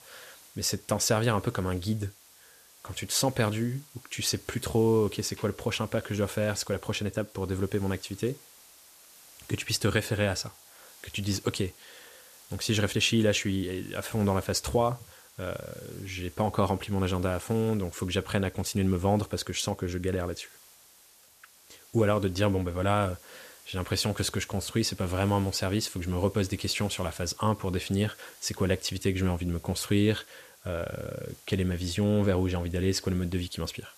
Mais c'est de t'en servir un peu comme un guide. Quand tu te sens perdu, ou que tu sais plus trop, ok, c'est quoi le prochain pas que je dois faire, c'est quoi la prochaine étape pour développer mon activité, que tu puisses te référer à ça. Que tu te dises, ok, donc si je réfléchis, là, je suis à fond dans la phase 3, euh, j'ai pas encore rempli mon agenda à fond, donc faut que j'apprenne à continuer de me vendre parce que je sens que je galère là-dessus. Ou alors de te dire, bon, ben voilà, j'ai l'impression que ce que je construis, c'est pas vraiment à mon service, il faut que je me repose des questions sur la phase 1 pour définir c'est quoi l'activité que j'ai envie de me construire, euh, quelle est ma vision, vers où j'ai envie d'aller, c'est quoi le mode de vie qui m'inspire.